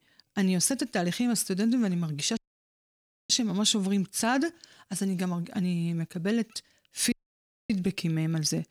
עושה את התהליכים עם הסטודנטים ואני מרגישה שהם ממש עוברים צד, אז אני גם אני מקבלת... פידבקים מהם על זה.